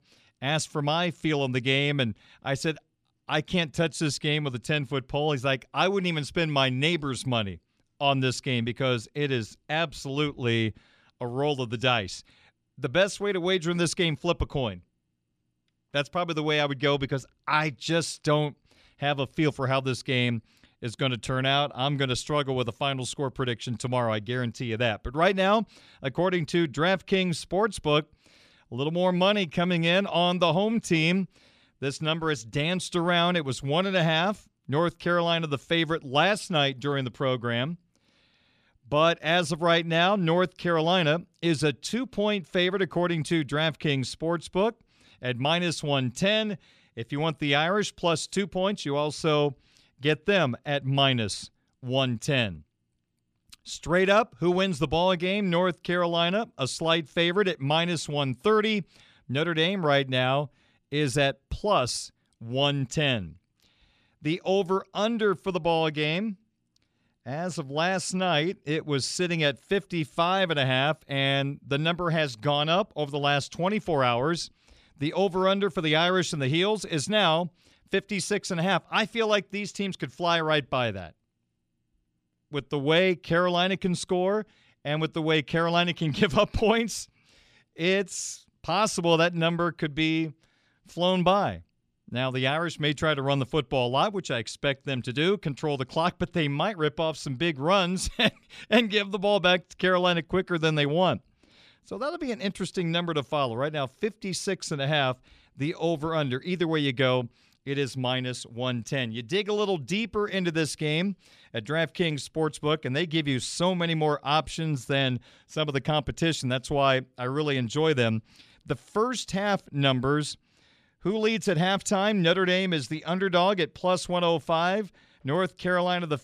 asked for my feel on the game and i said i can't touch this game with a 10 foot pole he's like i wouldn't even spend my neighbor's money on this game because it is absolutely a roll of the dice. The best way to wager in this game, flip a coin. That's probably the way I would go because I just don't have a feel for how this game is going to turn out. I'm going to struggle with a final score prediction tomorrow. I guarantee you that. But right now, according to DraftKings Sportsbook, a little more money coming in on the home team. This number has danced around. It was one and a half. North Carolina, the favorite last night during the program. But as of right now, North Carolina is a two point favorite according to DraftKings Sportsbook at minus 110. If you want the Irish plus two points, you also get them at minus 110. Straight up, who wins the ball game? North Carolina, a slight favorite at minus 130. Notre Dame right now is at plus 110. The over under for the ball game. As of last night, it was sitting at 55 and a half and the number has gone up over the last 24 hours. The over under for the Irish and the Heels is now 56 and a half. I feel like these teams could fly right by that. With the way Carolina can score and with the way Carolina can give up points, it's possible that number could be flown by. Now the Irish may try to run the football a lot, which I expect them to do, control the clock, but they might rip off some big runs and, and give the ball back to Carolina quicker than they want. So that'll be an interesting number to follow. Right now, 56 and a half, the over-under. Either way you go, it is minus 110. You dig a little deeper into this game at DraftKings Sportsbook, and they give you so many more options than some of the competition. That's why I really enjoy them. The first half numbers. Who leads at halftime? Notre Dame is the underdog at plus 105. North Carolina, the